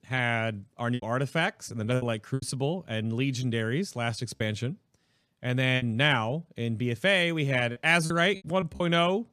had our new artifacts and the Netherlight Crucible and Legendaries last expansion. And then now in BFA, we had Azerite